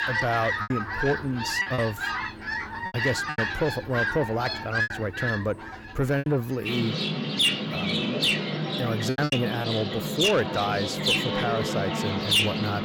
about the importance of, I guess, you know, pro- well, prophylactic, I don't know if that's the right term, but preventatively, um, you know, examining an animal before it dies for, for parasites and, and whatnot.